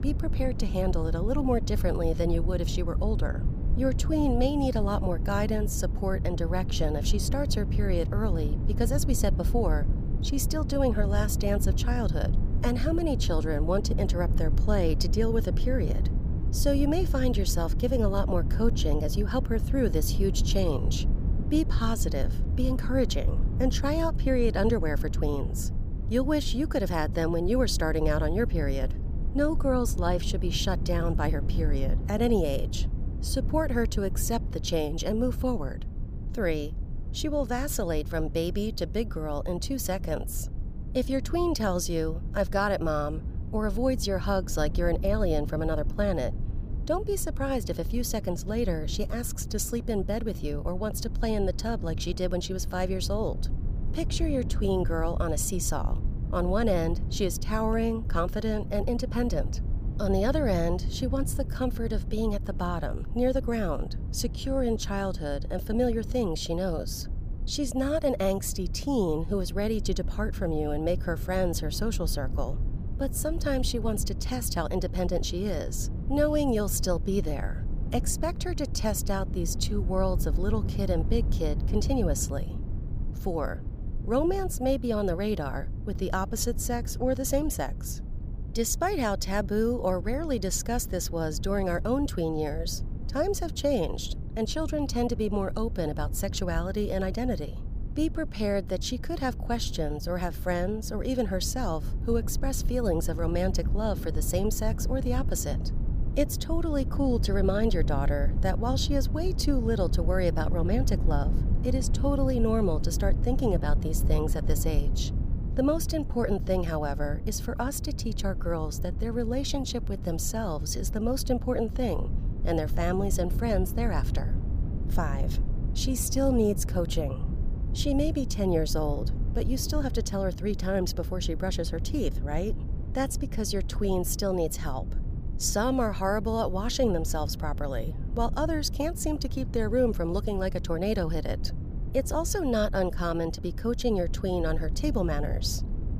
be prepared to handle it a little more differently than you would if she were older. Your tween may need a lot more guidance, support, and direction if she starts her period early because, as we said before, she's still doing her last dance of childhood. And how many children want to interrupt their play to deal with a period? So, you may find yourself giving a lot more coaching as you help her through this huge change. Be positive, be encouraging, and try out period underwear for tweens. You'll wish you could have had them when you were starting out on your period. No girl's life should be shut down by her period at any age. Support her to accept the change and move forward. 3. She will vacillate from baby to big girl in two seconds. If your tween tells you, I've got it, mom, or avoids your hugs like you're an alien from another planet, don't be surprised if a few seconds later she asks to sleep in bed with you or wants to play in the tub like she did when she was five years old. Picture your tween girl on a seesaw. On one end, she is towering, confident, and independent. On the other end, she wants the comfort of being at the bottom, near the ground, secure in childhood and familiar things she knows. She's not an angsty teen who is ready to depart from you and make her friends her social circle, but sometimes she wants to test how independent she is. Knowing you'll still be there, expect her to test out these two worlds of little kid and big kid continuously. 4. Romance may be on the radar with the opposite sex or the same sex. Despite how taboo or rarely discussed this was during our own tween years, times have changed and children tend to be more open about sexuality and identity. Be prepared that she could have questions or have friends or even herself who express feelings of romantic love for the same sex or the opposite. It's totally cool to remind your daughter that while she is way too little to worry about romantic love, it is totally normal to start thinking about these things at this age. The most important thing, however, is for us to teach our girls that their relationship with themselves is the most important thing, and their families and friends thereafter. 5. She still needs coaching. She may be 10 years old, but you still have to tell her 3 times before she brushes her teeth, right? That's because your tween still needs help. Some are horrible at washing themselves properly, while others can't seem to keep their room from looking like a tornado hit it. It's also not uncommon to be coaching your tween on her table manners.